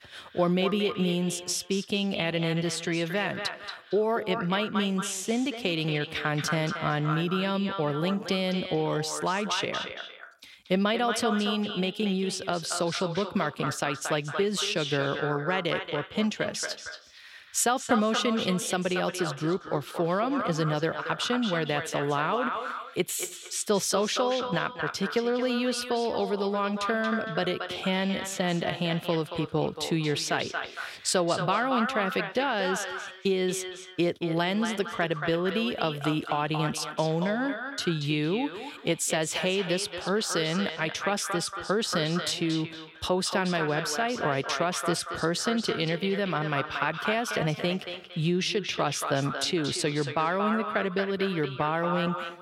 Or maybe it means speaking at an industry event. Or it might mean syndicating your content on Medium or LinkedIn or SlideShare. It might also mean making use of social bookmarking sites like BizSugar or Reddit or Pinterest. Self promotion in somebody else's group or forum is another option where that's allowed. It's still social, not particularly useful over the long term, but it can send a handful of people to your site. So, what borrowing traffic does is it lends the credibility of the audience owner to you. It says, hey, this person, I trust this person to. Post on my website, or I trust this person to interview them on my podcast. And I think you should trust them too. So you're borrowing the credibility, you're borrowing